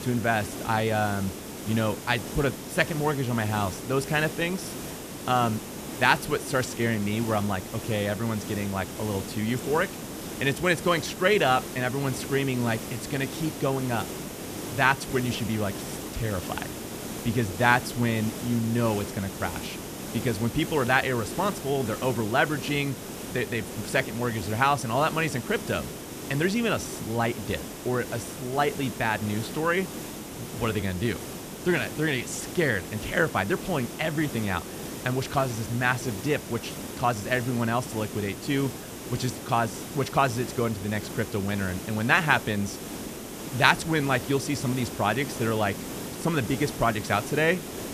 to invest I um, you know I put a second mortgage on my house those kind of things um, that's what starts scaring me where I'm like okay everyone's getting like a little too euphoric and it's when it's going straight up and everyone's screaming like it's gonna keep going up. That's when you should be like terrified. Because that's when you know it's gonna crash. Because when people are that irresponsible, they're over leveraging, they have second mortgaged their house and all that money's in crypto. And there's even a slight dip or a slightly bad news story, what are they gonna do? They're gonna they're gonna get scared and terrified. They're pulling everything out and which causes this massive dip, which causes everyone else to liquidate too, which is to cause which causes it to go into the next crypto winner. And, and when that happens, that's when like you'll see some of these projects that are like. Some of the biggest projects out today,